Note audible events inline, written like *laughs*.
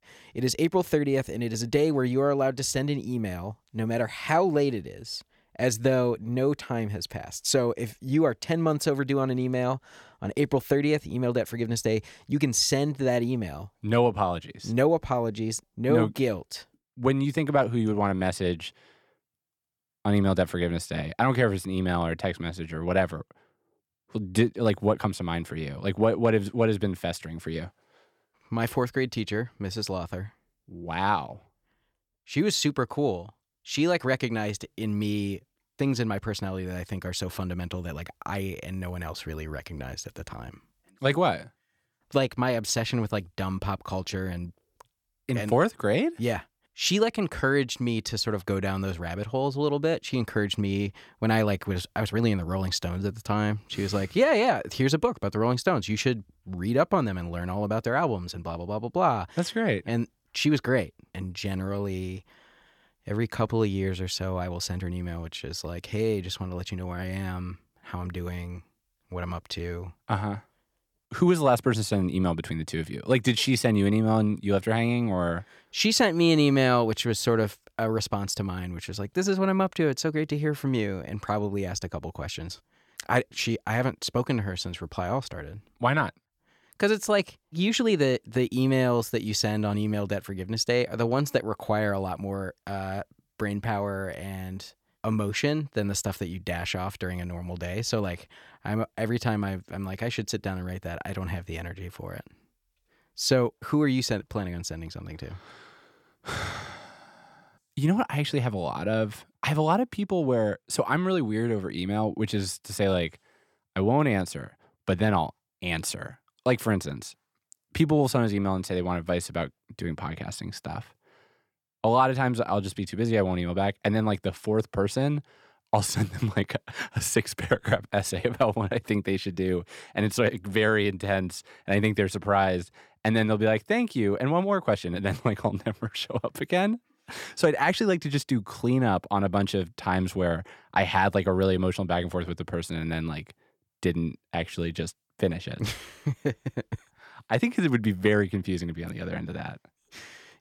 It is April thirtieth, and it is a day where you are allowed to send an email no matter how late it is. As though no time has passed. So if you are 10 months overdue on an email, on April 30th, Email Debt Forgiveness Day, you can send that email. No apologies. No apologies. No, no guilt. When you think about who you would want to message on Email Debt Forgiveness Day, I don't care if it's an email or a text message or whatever. Well, did, like what comes to mind for you? Like what, what, has, what has been festering for you? My fourth grade teacher, Mrs. Lothar. Wow. She was super cool. She like recognized in me things in my personality that i think are so fundamental that like i and no one else really recognized at the time like what like my obsession with like dumb pop culture and in and, fourth grade yeah she like encouraged me to sort of go down those rabbit holes a little bit she encouraged me when i like was i was really in the rolling stones at the time she was like *laughs* yeah yeah here's a book about the rolling stones you should read up on them and learn all about their albums and blah blah blah blah blah that's great and she was great and generally Every couple of years or so, I will send her an email, which is like, "Hey, just want to let you know where I am, how I am doing, what I am up to." Uh huh. Who was the last person to send an email between the two of you? Like, did she send you an email and you left her hanging, or she sent me an email, which was sort of a response to mine, which was like, "This is what I am up to." It's so great to hear from you, and probably asked a couple questions. I she I haven't spoken to her since Reply All started. Why not? because it's like usually the, the emails that you send on email debt forgiveness day are the ones that require a lot more uh, brain power and emotion than the stuff that you dash off during a normal day. so like i'm every time I've, i'm like i should sit down and write that i don't have the energy for it so who are you set, planning on sending something to *sighs* you know what i actually have a lot of i have a lot of people where so i'm really weird over email which is to say like i won't answer but then i'll answer. Like for instance, people will send us email and say they want advice about doing podcasting stuff. A lot of times, I'll just be too busy. I won't email back, and then like the fourth person, I'll send them like a, a six paragraph essay about what I think they should do, and it's like very intense. And I think they're surprised, and then they'll be like, "Thank you," and one more question, and then like I'll never show up again. So I'd actually like to just do cleanup on a bunch of times where I had like a really emotional back and forth with the person, and then like didn't actually just finish it. *laughs* I think it would be very confusing to be on the other end of that.